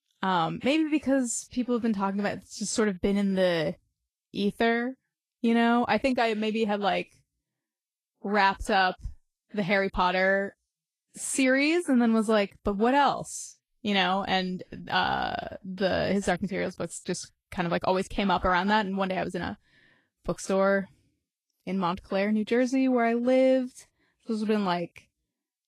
Um, maybe because people have been talking about it, it's just sort of been in the ether, you know. I think I maybe had like wrapped up the Harry Potter series, and then was like, but what else? You know, and uh, the his Dark Materials books just kind of like always came up around that. And one day, I was in a bookstore in Montclair, New Jersey, where I lived. So this has been like